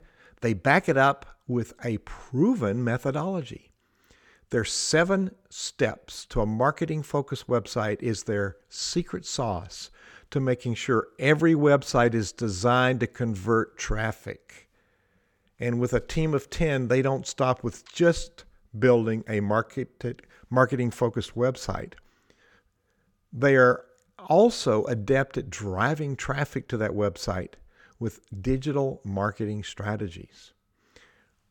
they back it up with a proven methodology. Their seven steps to a marketing focused website is their secret sauce to making sure every website is designed to convert traffic. And with a team of 10, they don't stop with just building a marketing focused website. They are also adept at driving traffic to that website with digital marketing strategies.